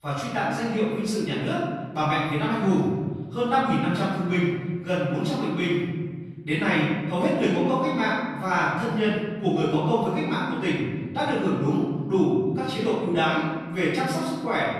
và truy tặng danh hiệu vinh dự nhà nước, bà mẹ Việt Nam anh hùng, hơn 5.500 thương binh, gần 400 bệnh binh. Đến nay, hầu hết người có công cách mạng và thân nhân của người có công với cách mạng của tỉnh đã được hưởng đúng đủ các chế độ ưu đãi về chăm sóc sức khỏe,